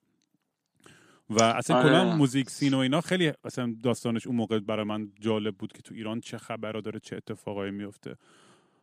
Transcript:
و اصلا کلا موزیک سین و اینا خیلی داستانش اون موقع برای من جالب بود که تو ایران چه خبر داره چه اتفاقایی میفته